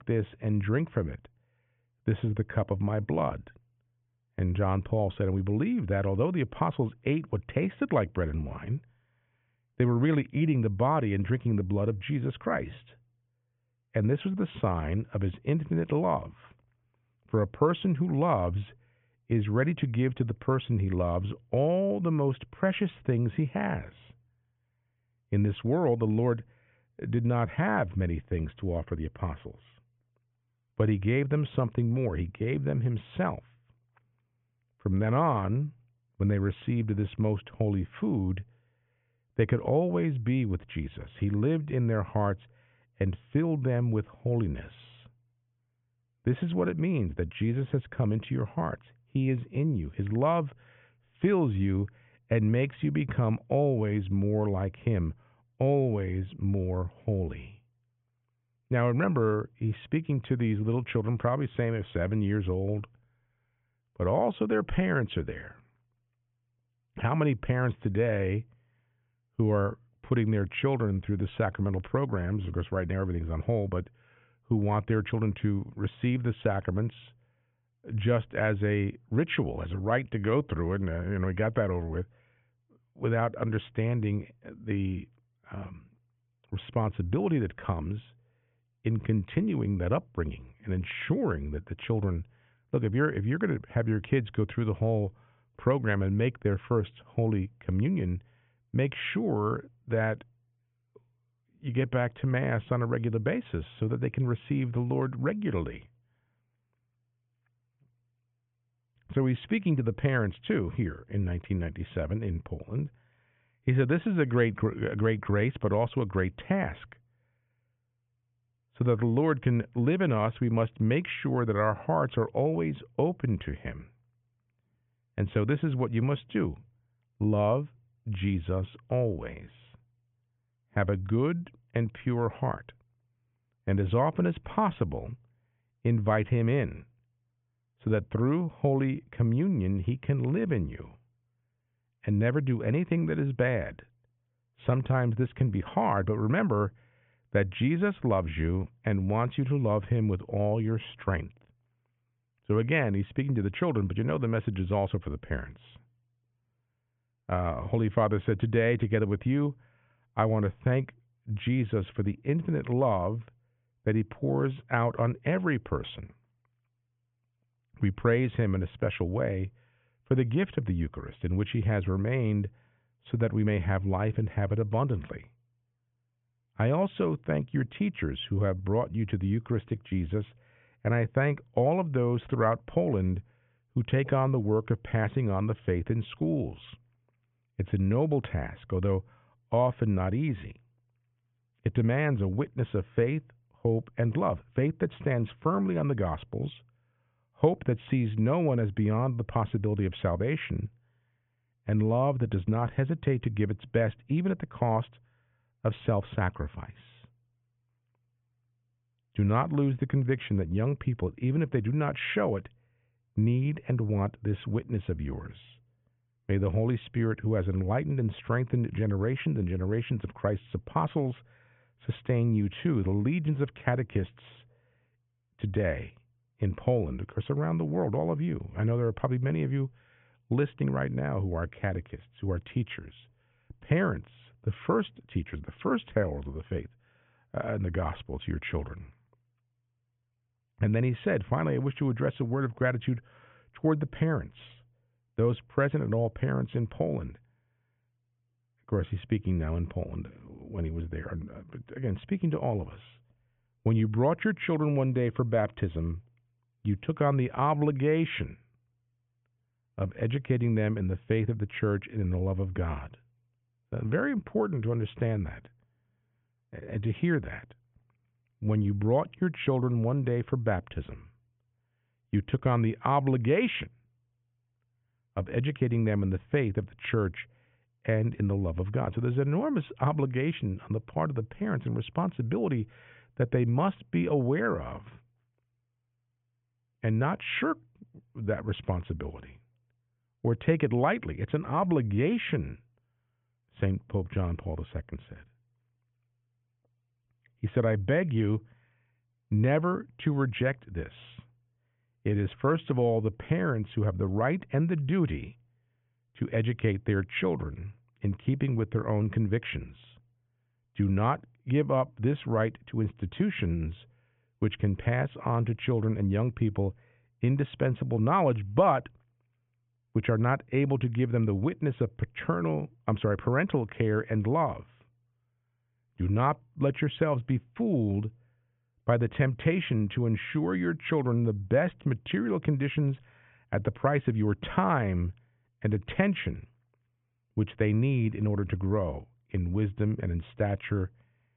this and drink from it. This is the cup of my blood. And John Paul said, And we believe that although the apostles ate what tasted like bread and wine, they were really eating the body and drinking the blood of Jesus Christ. And this was the sign of his infinite love. For a person who loves is ready to give to the person he loves all the most precious things he has. In this world, the Lord did not have many things to offer the apostles, but he gave them something more. He gave them himself. From then on, when they received this most holy food, they could always be with Jesus. He lived in their hearts. And filled them with holiness. This is what it means that Jesus has come into your hearts. He is in you. His love fills you and makes you become always more like Him, always more holy. Now remember, He's speaking to these little children, probably same as seven years old, but also their parents are there. How many parents today who are? Putting their children through the sacramental programs, of course, right now everything's on hold. But who want their children to receive the sacraments just as a ritual, as a right to go through it, and, uh, and we got that over with, without understanding the um, responsibility that comes in continuing that upbringing and ensuring that the children look. If you're if you're going to have your kids go through the whole program and make their first holy communion, make sure that you get back to mass on a regular basis so that they can receive the Lord regularly. So he's speaking to the parents too here in 1997 in Poland. He said this is a great great grace, but also a great task. So that the Lord can live in us, we must make sure that our hearts are always open to Him. And so this is what you must do. love, Jesus always. Have a good and pure heart, and as often as possible invite him in, so that through Holy Communion he can live in you and never do anything that is bad. Sometimes this can be hard, but remember that Jesus loves you and wants you to love him with all your strength. So again, he's speaking to the children, but you know the message is also for the parents. Uh, Holy Father said, Today, together with you, I want to thank Jesus for the infinite love that He pours out on every person. We praise Him in a special way for the gift of the Eucharist in which He has remained so that we may have life and have it abundantly. I also thank your teachers who have brought you to the Eucharistic Jesus, and I thank all of those throughout Poland who take on the work of passing on the faith in schools. It's a noble task, although often not easy. It demands a witness of faith, hope, and love faith that stands firmly on the Gospels, hope that sees no one as beyond the possibility of salvation, and love that does not hesitate to give its best even at the cost of self sacrifice. Do not lose the conviction that young people, even if they do not show it, need and want this witness of yours may the holy spirit, who has enlightened and strengthened generations and generations of christ's apostles, sustain you too, the legions of catechists, today, in poland, of course, around the world, all of you. i know there are probably many of you listening right now who are catechists, who are teachers, parents, the first teachers, the first heralds of the faith uh, and the gospel to your children. and then he said, finally, i wish to address a word of gratitude toward the parents. Those present and all parents in Poland. Of course, he's speaking now in Poland when he was there. But again, speaking to all of us. When you brought your children one day for baptism, you took on the obligation of educating them in the faith of the church and in the love of God. Very important to understand that and to hear that. When you brought your children one day for baptism, you took on the obligation. Of educating them in the faith of the church and in the love of God. So there's an enormous obligation on the part of the parents and responsibility that they must be aware of and not shirk that responsibility or take it lightly. It's an obligation, St. Pope John Paul II said. He said, I beg you never to reject this it is first of all the parents who have the right and the duty to educate their children in keeping with their own convictions do not give up this right to institutions which can pass on to children and young people indispensable knowledge but which are not able to give them the witness of paternal i'm sorry parental care and love do not let yourselves be fooled by the temptation to ensure your children the best material conditions at the price of your time and attention, which they need in order to grow in wisdom and in stature